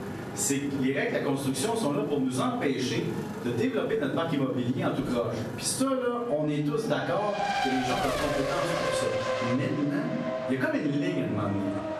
c'est que les règles de la construction sont là pour nous empêcher. De développer notre parc immobilier en tout croche. Puis ça, là, on est tous d'accord que les gens ont leurs compétences pour ça. Maintenant, il y a comme une ligne à un moment donné.